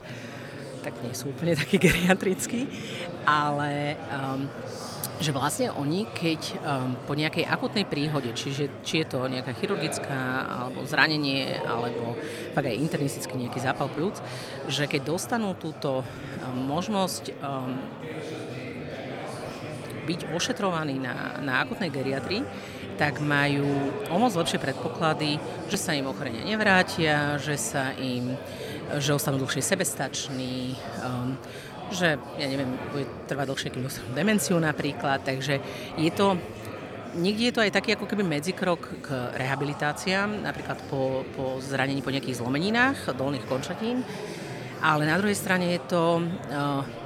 tak nie sú úplne takí geriatrickí, ale um, že vlastne oni, keď um, po nejakej akutnej príhode, čiže, či je to nejaká chirurgická, alebo zranenie, alebo fakt aj internistický nejaký zápal plúc, že keď dostanú túto možnosť um, byť ošetrovaní na, na akutnej geriatrii, tak majú o moc lepšie predpoklady, že sa im ochorenia nevrátia, že sa im, že ostanú dlhšie sebestační, um, že ja neviem, bude trvať dlhšie, kým dostanem demenciu napríklad. Takže je to... Niekde je to aj taký ako keby medzikrok k rehabilitáciám, napríklad po, po zranení, po nejakých zlomeninách dolných končatín. Ale na druhej strane je to...